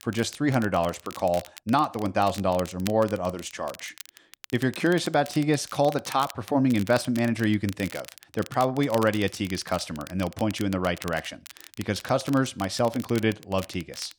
for just $300 per call, not the $1,000 or more that others charge. If you're curious about Tegas, call the top performing investment manager you can think of. They're probably already a Tegas customer and they'll point you in the right direction because customers, myself included, love Tegas.